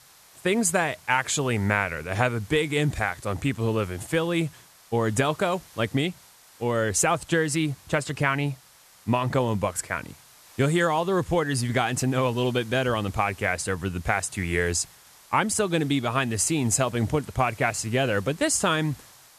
things that actually matter, that have a big impact on people who live in Philly or Delco, like me, or South Jersey, Chester County, Monco, and Bucks County. You'll hear all the reporters you've gotten to know a little bit better on the podcast over the past two years. I'm still going to be behind the scenes helping put the podcast together, but this time